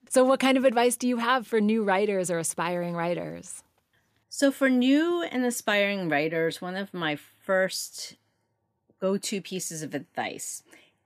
So, what kind of advice do you have for new writers or aspiring writers? So, for new and aspiring writers, one of my first go to pieces of advice